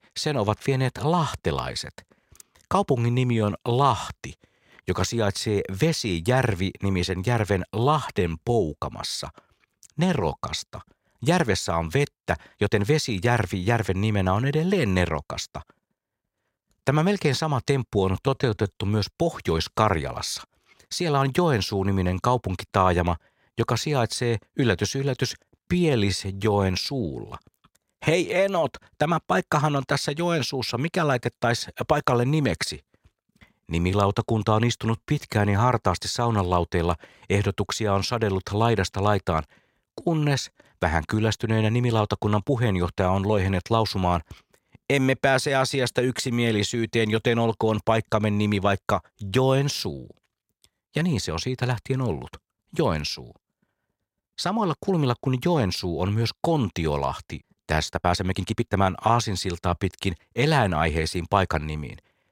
sen ovat vieneet lahtelaiset. Kaupungin nimi on Lahti, joka sijaitsee Vesijärvi nimisen järven Lahden poukamassa. Nerokasta. Järvessä on vettä, joten vesi Vesijärvi järven nimenä on edelleen nerokasta. Tämä melkein sama temppu on toteutettu myös Pohjois-Karjalassa. Siellä on Joensuun niminen kaupunkitaajama, joka sijaitsee yllätys yllätys Pielisjoen suulla. Hei enot, tämä paikkahan on tässä Joensuussa. Mikä laitettaisiin paikalle nimeksi? Nimilautakunta on istunut pitkään ja hartaasti saunanlauteilla, ehdotuksia on sadellut laidasta laitaan, kunnes vähän kylästyneenä nimilautakunnan puheenjohtaja on loihenet lausumaan, emme pääse asiasta yksimielisyyteen, joten olkoon paikkamme nimi vaikka Joensuu. Ja niin se on siitä lähtien ollut, Joensuu. Samalla kulmilla kuin Joensuu on myös Kontiolahti, tästä pääsemmekin kipittämään aasinsiltaa pitkin eläinaiheisiin paikan nimiin.